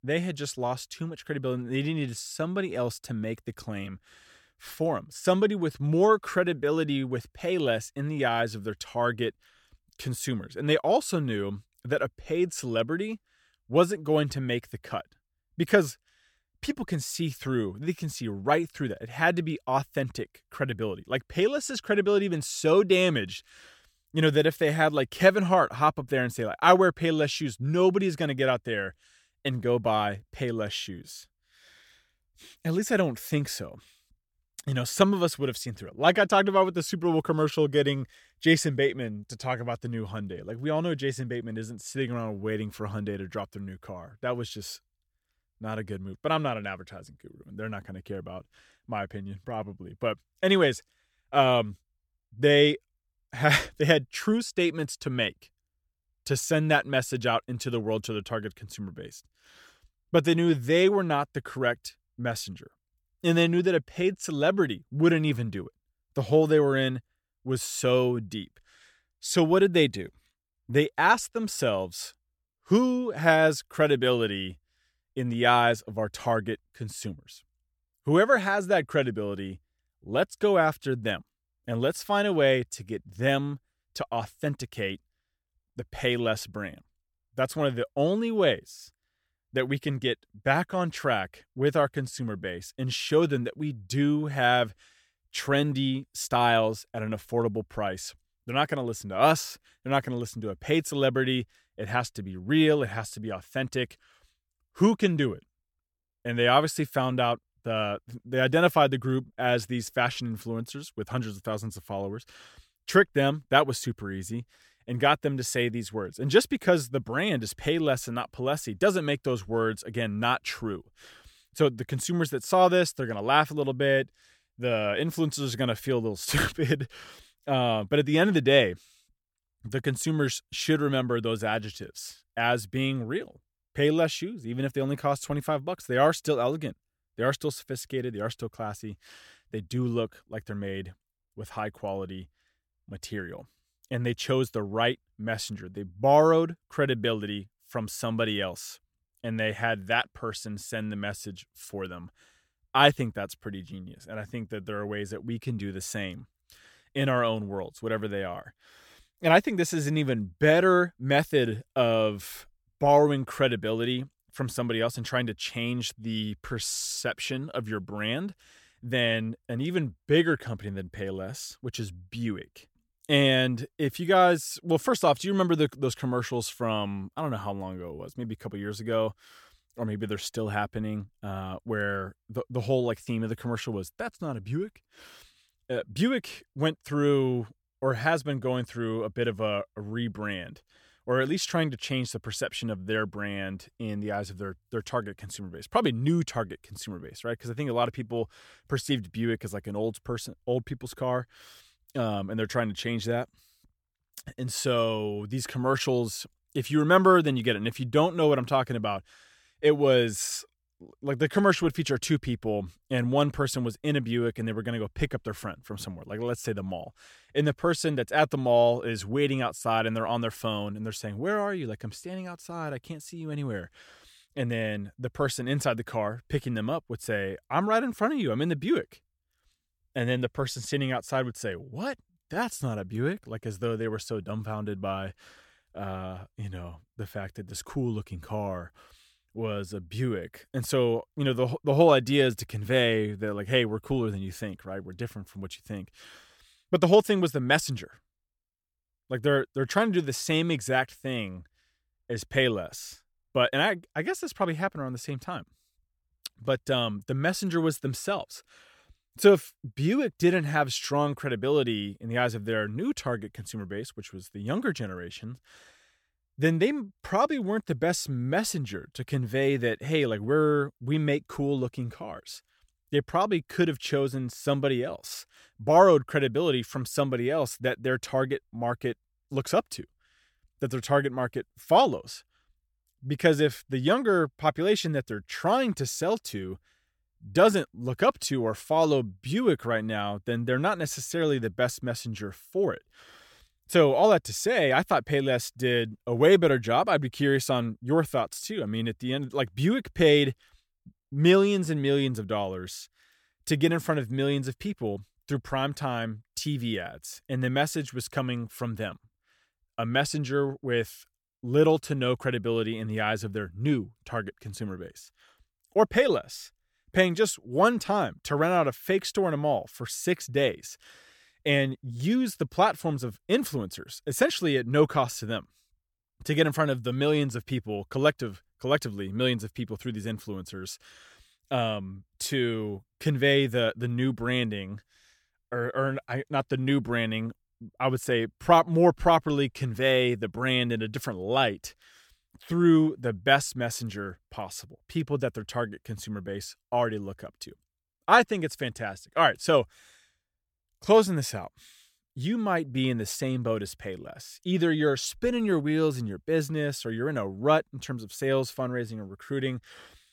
they had just lost too much credibility. And they needed somebody else to make the claim for them. Somebody with more credibility with pay less in the eyes of their target consumers. And they also knew that a paid celebrity. Wasn't going to make the cut. Because people can see through, they can see right through that. It had to be authentic credibility. Like payless credibility even so damaged, you know, that if they had like Kevin Hart hop up there and say, like, I wear payless shoes, nobody's gonna get out there and go buy payless shoes. At least I don't think so. You know, some of us would have seen through it. Like I talked about with the Super Bowl commercial, getting Jason Bateman to talk about the new Hyundai. Like we all know Jason Bateman isn't sitting around waiting for Hyundai to drop their new car. That was just not a good move. But I'm not an advertising guru and they're not going to care about my opinion, probably. But, anyways, um, they, ha- they had true statements to make to send that message out into the world to the target consumer base. But they knew they were not the correct messenger and they knew that a paid celebrity wouldn't even do it. The hole they were in was so deep. So what did they do? They asked themselves, who has credibility in the eyes of our target consumers? Whoever has that credibility, let's go after them and let's find a way to get them to authenticate the PayLess brand. That's one of the only ways. That we can get back on track with our consumer base and show them that we do have trendy styles at an affordable price. They're not going to listen to us, they're not going to listen to a paid celebrity. It has to be real, it has to be authentic. Who can do it? And they obviously found out the they identified the group as these fashion influencers with hundreds of thousands of followers, tricked them. That was super easy. And got them to say these words. And just because the brand is Payless and not Plessy doesn't make those words, again, not true. So the consumers that saw this, they're gonna laugh a little bit. The influencers are gonna feel a little stupid. Uh, but at the end of the day, the consumers should remember those adjectives as being real. Pay less shoes, even if they only cost 25 bucks, they are still elegant, they are still sophisticated, they are still classy. They do look like they're made with high quality material and they chose the right messenger they borrowed credibility from somebody else and they had that person send the message for them i think that's pretty genius and i think that there are ways that we can do the same in our own worlds whatever they are and i think this is an even better method of borrowing credibility from somebody else and trying to change the perception of your brand than an even bigger company than payless which is buick and if you guys well first off do you remember the those commercials from i don't know how long ago it was maybe a couple of years ago or maybe they're still happening uh where the the whole like theme of the commercial was that's not a buick uh, buick went through or has been going through a bit of a, a rebrand or at least trying to change the perception of their brand in the eyes of their their target consumer base probably new target consumer base right because i think a lot of people perceived buick as like an old person old people's car um and they're trying to change that. And so these commercials, if you remember, then you get it. And if you don't know what I'm talking about, it was like the commercial would feature two people and one person was in a Buick and they were going to go pick up their friend from somewhere, like let's say the mall. And the person that's at the mall is waiting outside and they're on their phone and they're saying, "Where are you? Like I'm standing outside, I can't see you anywhere." And then the person inside the car picking them up would say, "I'm right in front of you. I'm in the Buick." and then the person sitting outside would say what that's not a buick like as though they were so dumbfounded by uh you know the fact that this cool looking car was a buick and so you know the, the whole idea is to convey that like hey we're cooler than you think right we're different from what you think but the whole thing was the messenger like they're they're trying to do the same exact thing as pay less but and i i guess this probably happened around the same time but um the messenger was themselves so if buick didn't have strong credibility in the eyes of their new target consumer base which was the younger generation then they probably weren't the best messenger to convey that hey like we're we make cool looking cars they probably could have chosen somebody else borrowed credibility from somebody else that their target market looks up to that their target market follows because if the younger population that they're trying to sell to doesn't look up to or follow Buick right now then they're not necessarily the best messenger for it. So all that to say, I thought Payless did a way better job. I'd be curious on your thoughts too. I mean at the end like Buick paid millions and millions of dollars to get in front of millions of people through primetime TV ads and the message was coming from them, a messenger with little to no credibility in the eyes of their new target consumer base. Or Payless Paying just one time to rent out a fake store in a mall for six days, and use the platforms of influencers, essentially at no cost to them, to get in front of the millions of people, collective, collectively millions of people through these influencers, um, to convey the the new branding, or or I, not the new branding, I would say prop more properly convey the brand in a different light. Through the best messenger possible, people that their target consumer base already look up to. I think it's fantastic. All right, so closing this out, you might be in the same boat as payless. Either you're spinning your wheels in your business or you're in a rut in terms of sales fundraising or recruiting,